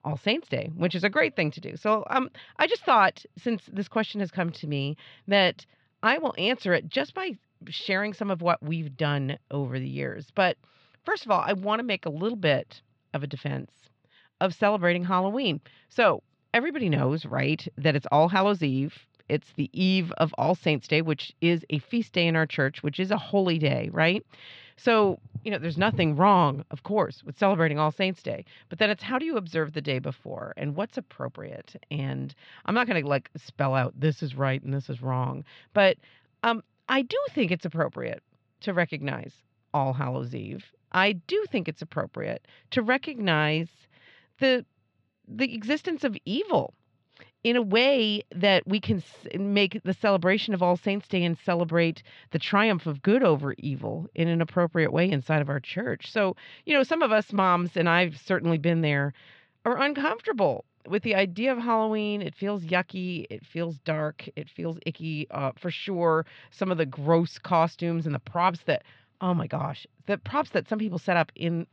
All Saints Day, which is a great thing to do. So um, I just thought, since this question has come to me, that I will answer it just by sharing some of what we've done over the years. But first of all, I want to make a little bit of a defense of celebrating Halloween. So everybody knows right that it's all hallow's eve it's the eve of all saints' day which is a feast day in our church which is a holy day right so you know there's nothing wrong of course with celebrating all saints' day but then it's how do you observe the day before and what's appropriate and i'm not going to like spell out this is right and this is wrong but um i do think it's appropriate to recognize all hallow's eve i do think it's appropriate to recognize the the existence of evil in a way that we can make the celebration of All Saints Day and celebrate the triumph of good over evil in an appropriate way inside of our church. So, you know, some of us moms, and I've certainly been there, are uncomfortable with the idea of Halloween. It feels yucky, it feels dark, it feels icky uh, for sure. Some of the gross costumes and the props that, oh my gosh, the props that some people set up in